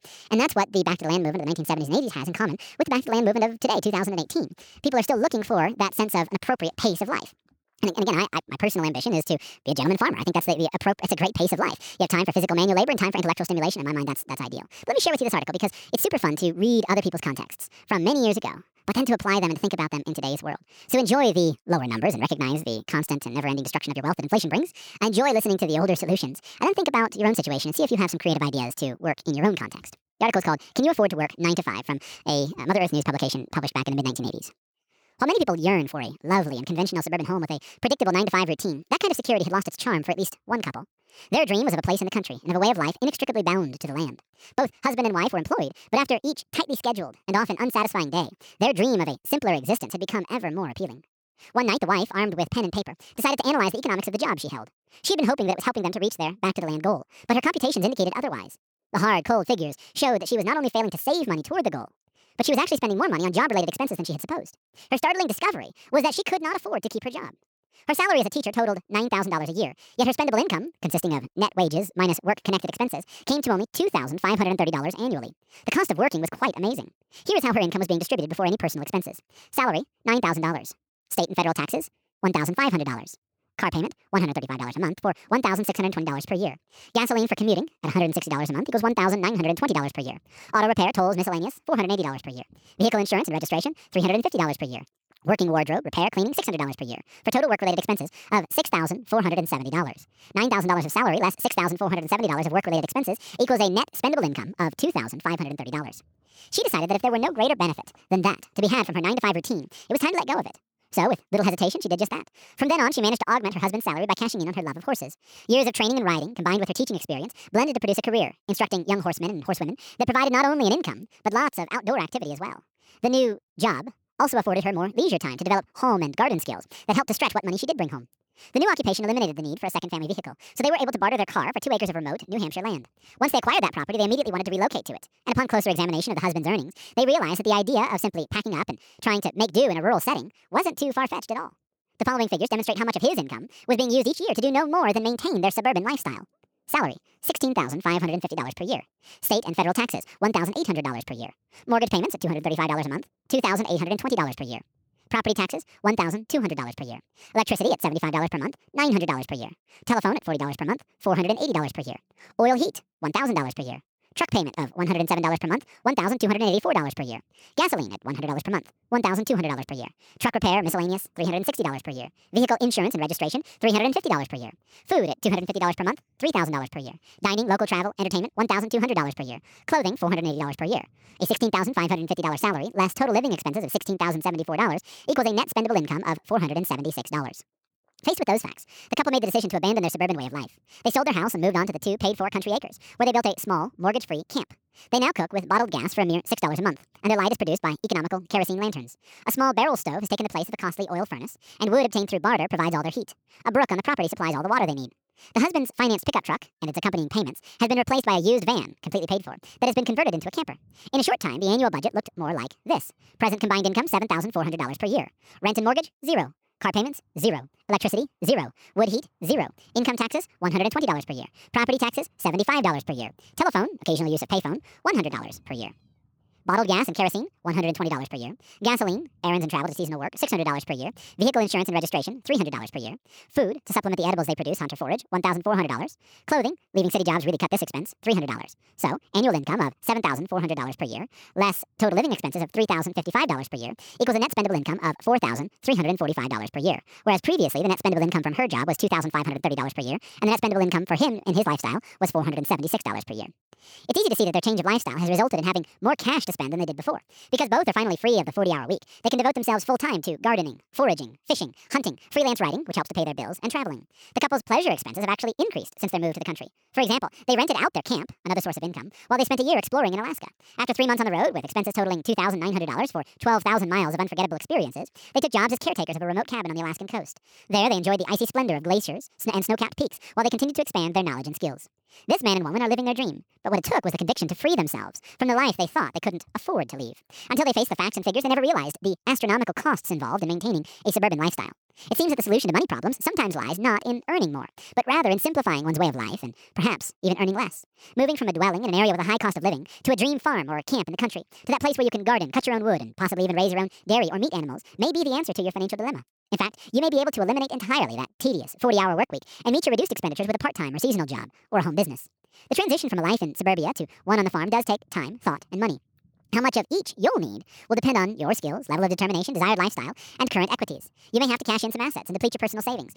And that's what the Back to the Land movement of the 1970s and 80s has in common with the Back to the Land movement of today, 2018. People are still looking for that sense of an appropriate pace of life. And, and again, I, I, my personal ambition is to be a gentleman farmer. I think that's the, the appropriate, it's a great pace of life. You have time for physical manual labor and time for intellectual stimulation. In my mind, that's, that's ideal. But let me share with you this article because it's super fun to read other people's contexts from many years ago, but then to apply them and to think about them in today's world so enjoy the lower numbers and recognize the constant and never-ending destruction of your wealth that inflation brings i enjoy listening to the older solutions and then think about your own situation and see if you have some creative ideas to work in your own context. the article is called can you afford to work nine to five from a mother earth news publication published back in the mid 1980s. While many people yearn for a lovely and conventional suburban home with a predictable nine to five routine, that kind of security had lost its charm for at least one couple. Their dream was of a place in the country and of a way of life inextricably bound to the land. Both husband and wife were employed, but after each tightly scheduled and often unsatisfying day, their dream of a simpler existence had become ever more appealing. One night the wife, armed with pen and paper, decided to analyze the economics of the job she held. She had been hoping that it was helping them to reach their back to the land goal, but her computations indicated otherwise. The hard, cold figures showed that she was not only failing to save money toward the goal, but she was actually spending more money on job related expenses than she had supposed. Her startling discovery was that she could not afford to keep her job. Her salary as a teacher totaled $9,000 a year. Yet her spendable income, consisting of net wages minus work-connected expenses, came to only $2,530 annually. The cost of working was quite amazing. Here is how her income was being distributed before any personal expenses. Salary, $9,000. State and federal taxes, $1,500. Car payment, $135 a month for $1,620 per year. Gasoline for commuting at $160 a month equals $1,920 per year. Auto repair, tolls, miscellaneous, $480 per year. Vehicle insurance and registration, $350 per year. Working wardrobe, repair, cleaning, $600 per year for total work related expenses of $6,470. Nine thousand dollars of salary less six thousand four hundred seventy dollars of work related expenses equals a net spendable income of two thousand five hundred thirty dollars. She decided that if there were no greater benefit than that to be had from her nine to five routine, it was time to let go of it. So with little hesitation she did just that. From then on she managed to augment her husband's salary by cashing in on her love of horses. Years of training and riding combined with her teaching experience blended to produce a career instructing young horsemen and horsewomen that provided not only an income but lots of outdoor activity as well. The new job also afforded her more leisure time to develop home and garden skills that helped to stretch what money she did bring home. The new occupation eliminated the need for a second family vehicle, so they were able to barter their car for two acres of remote New Hampshire land. Once they acquired that property, they immediately wanted to relocate to it, and upon closer examination of the husband's earnings, they realized that the idea of simply packing up and trying to make do in a rural setting wasn't too far fetched at all. The following figures demonstrate how much of his income was being used each year to do no more than maintain their suburban lifestyle salary, $16,550 per year, state and federal taxes, $1,800 per year, mortgage payments at $235 a month, $2,820 per year, property taxes, $1,200 per year, electricity at $75 per month. 900 dollars per year telephone at 40 dollars per month 480 dollars per year oil heat 1000 dollars per year truck payment of 107 dollars per month 1284 dollars per year gasoline at 100 dollars per month 1200 dollars per year truck repair miscellaneous 360 dollars per year vehicle insurance and registration 350 dollars per year food at 250 dollars per month $3,000 per year, dining, local travel, entertainment, $1,200 per year, clothing, $480 per year. A $16,550 salary less total living expenses of $16,074 equals a net spendable income of $476. Faced with those facts, the couple made the decision to abandon their suburban way of life. They sold their house and moved on to the two paid for country acres, where they built a small mortgage free camp. They now cook with bottled gas for a mere six dollars a month, and their light is produced by economical kerosene lanterns. A small barrel stove has taken the place of a costly oil furnace, and wood obtained through barter provides all their heat. A brook on the property supplies all the water they need. The husband's financed pickup truck. And its accompanying payments has been replaced by a used van, completely paid for, that has been converted into a camper. In a short time, the annual budget looked more like this present combined income $7,400 per year, rent and mortgage, zero, car payments, zero, electricity, zero, wood heat, zero, income taxes one hundred and twenty dollars per year, property taxes seventy five dollars per year, telephone, occasional use of payphone, one hundred dollars per year. Bottled gas and kerosene, one hundred and twenty dollars per year, gasoline, errands and travel to seasonal work, six hundred dollars per year, vehicle insurance and registration, three hundred dollars per year, food to supplement the edibles they produce, Hunter Forage, one thousand four hundred dollars, clothing, leaving city jobs really cut this expense $300 so annual income of $7400 per year less total living expenses of $3055 per year equals a net spendable income of $4345 per year whereas previously the net spendable income from her job was $2530 per year and the net spendable income for him in his lifestyle was $476 per year it's easy to see that their change of lifestyle has resulted in having more cash to spend than they did before. Because both are finally free of the 40 hour week, they can devote themselves full time to gardening, foraging, fishing, hunting, freelance writing, which helps to pay their bills, and traveling. The couple's pleasure expenses have actually increased since their move to the country. For example, they rented out their camp, another source of income, while they spent a year exploring in Alaska. After three months on the road with expenses totaling two thousand nine hundred dollars for twelve thousand miles of unforgettable experiences, they took jobs as caretakers of a remote cabin on the Alaskan coast. There they enjoyed the icy splendor of glaciers and snow capped peaks while they continued to expand their knowledge and skills. This man and woman are living their dream. But what it took was the conviction to free themselves from the life they thought they couldn't afford to leave. Until they faced the facts and figures, they never realized the astronomical costs involved in maintaining a suburban lifestyle. It seems that the solution to money problems sometimes lies not in earning more, but rather in simplifying one's way of life and perhaps even earning less moving from a dwelling in an area with a high cost of living to a dream farm or camp in the country to that place where you can garden cut your own wood and possibly even raise your own dairy or meat animals may be the answer to your financial dilemma in fact you may be able to eliminate entirely that tedious 40-hour work week and meet your reduced expenditures with a part-time or seasonal job or a home business the transition from a life in suburbia to one on the farm does take time, thought, and money. How much of each you'll need will depend on your skills, level of determination, desired lifestyle, and current equities. You may have to cash in some assets and deplete your personal savings,